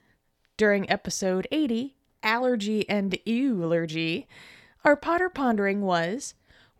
During episode 80, Allergy and Eulergy, our Potter pondering was,